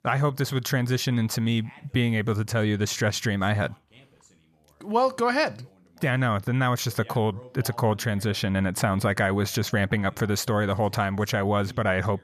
I hope this would transition into me being able to tell you the stress stream I had. Well, go ahead. Yeah, I know. Then now it's just a cold it's a cold transition, and it sounds like I was just ramping up for the story the whole time, which I was, but I hope